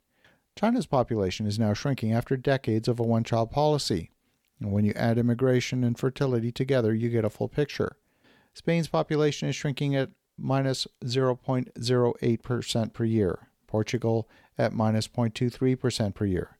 China's population is now shrinking after decades of a one-child policy. And when you add immigration and fertility together, you get a full picture. Spain's population is shrinking at 0.08% per year. Portugal at minus 0.23% per year.